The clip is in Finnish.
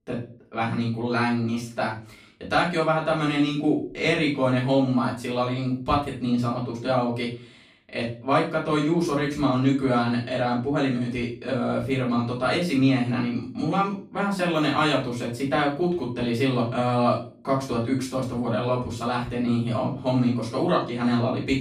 vähän niin kuin längistä. Ja tämäkin on vähän tämmöinen niin kuin erikoinen homma, että sillä oli niin kuin patjat niin sanotusti auki. Et vaikka tuo Juuso Riksma on nykyään erään puhelimyyntifirman tota esimiehenä, niin mulla on vähän sellainen ajatus, että sitä kutkutteli silloin 2011 vuoden lopussa lähteä niihin hommiin, koska uraki hänellä oli